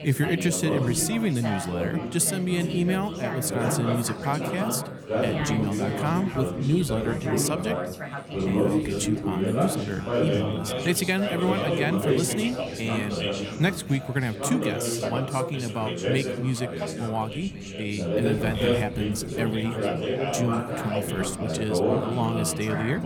if you're interested in receiving the newsletter just send me an email at wisconsinmusicpodcast at gmail.com with newsletter in the subject. And I'll get you on the newsletter email list. Thanks again, everyone, again, for listening. And next week we're gonna have two guests. One talking about Make Music Milwaukee, a an event that happens every June 21st, which is the longest day of the year,